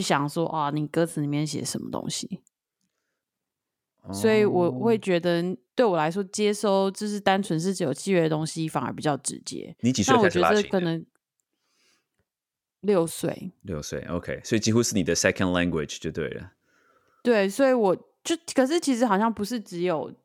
想说啊，你歌词里面写什么东西。Oh. 所以我会觉得，对我来说接收就是单纯是只有契乐的东西，反而比较直接。你几岁开得可能六岁，六岁。OK，所以几乎是你的 second language 就对了。对，所以我。就可是其实好像不是只有